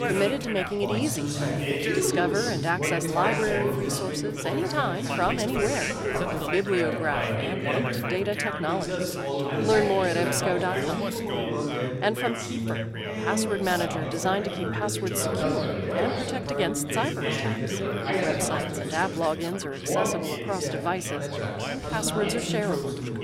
committed to making it easy for people to discover and access library resources anytime, from anywhere, with bibliograph and linked data technology. Learn more at EBSCO.com. And from Keeper, a password manager designed to keep passwords secure and protect against cyber attacks. Websites and app logins are accessible across devices and passwords are shareable.